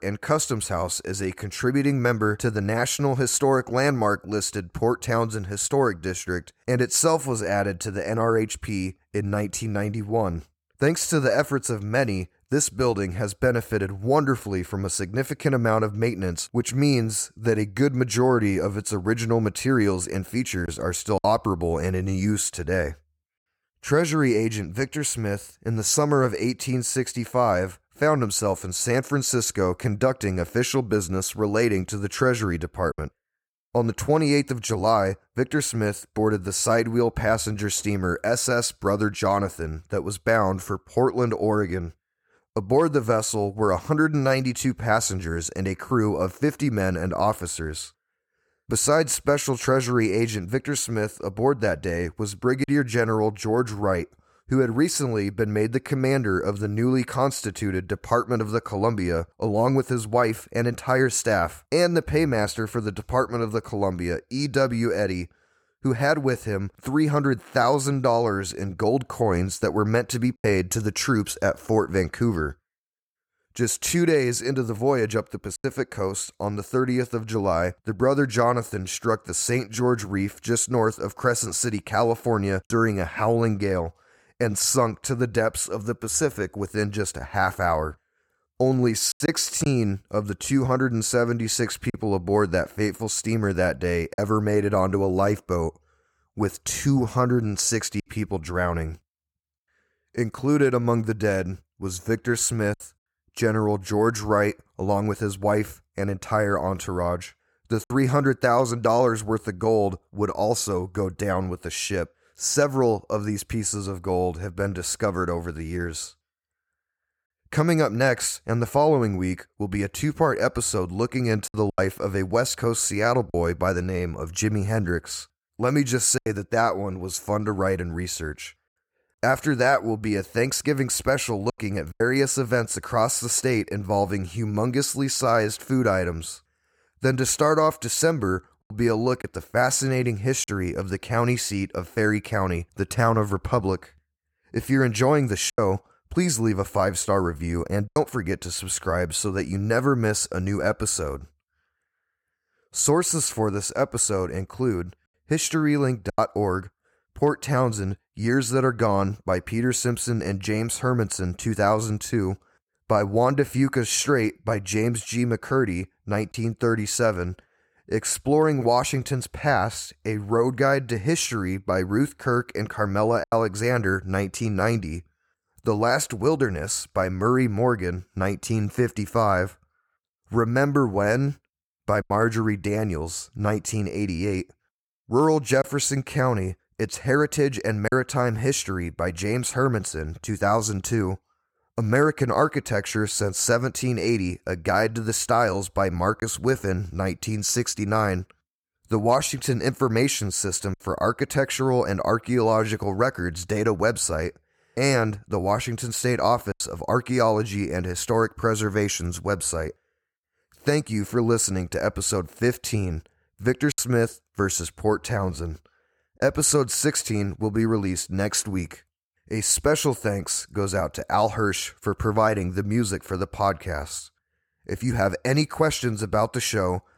and Customs House is a contributing member to the National Historic Landmark listed Port Townsend Historic District, and itself was added to the NRHP in 1991. Thanks to the efforts of many, this building has benefited wonderfully from a significant amount of maintenance, which means that a good majority of its original materials and features are still operable and in use today. Treasury agent Victor Smith in the summer of 1865 found himself in San Francisco conducting official business relating to the Treasury Department. On the 28th of July, Victor Smith boarded the sidewheel passenger steamer SS Brother Jonathan that was bound for Portland, Oregon. Aboard the vessel were 192 passengers and a crew of 50 men and officers. Besides Special Treasury Agent Victor Smith aboard that day was Brigadier General George Wright. Who had recently been made the commander of the newly constituted Department of the Columbia, along with his wife and entire staff, and the paymaster for the Department of the Columbia, E. W. Eddy, who had with him $300,000 in gold coins that were meant to be paid to the troops at Fort Vancouver. Just two days into the voyage up the Pacific coast on the thirtieth of July, the brother Jonathan struck the St. George Reef just north of Crescent City, California, during a howling gale. And sunk to the depths of the Pacific within just a half hour. Only 16 of the 276 people aboard that fateful steamer that day ever made it onto a lifeboat, with 260 people drowning. Included among the dead was Victor Smith, General George Wright, along with his wife and entire entourage. The $300,000 worth of gold would also go down with the ship. Several of these pieces of gold have been discovered over the years. Coming up next and the following week will be a two part episode looking into the life of a West Coast Seattle boy by the name of Jimi Hendrix. Let me just say that that one was fun to write and research. After that will be a Thanksgiving special looking at various events across the state involving humongously sized food items. Then, to start off December, will be a look at the fascinating history of the county seat of Ferry County, the town of Republic. If you're enjoying the show, please leave a five star review and don't forget to subscribe so that you never miss a new episode. Sources for this episode include HistoryLink.org, Port Townsend, Years That Are Gone by Peter Simpson and James Hermanson, 2002 by juan de fuca strait by james g. mccurdy, 1937. exploring washington's past: a road guide to history by ruth kirk and carmela alexander, 1990. the last wilderness by murray morgan, 1955. remember when by marjorie daniels, 1988. rural jefferson county: its heritage and maritime history by james hermanson, 2002. American Architecture Since 1780, A Guide to the Styles by Marcus Wiffen, 1969. The Washington Information System for Architectural and Archaeological Records Data Website, and the Washington State Office of Archaeology and Historic Preservation's Website. Thank you for listening to Episode 15 Victor Smith vs. Port Townsend. Episode 16 will be released next week. A special thanks goes out to Al Hirsch for providing the music for the podcast. If you have any questions about the show,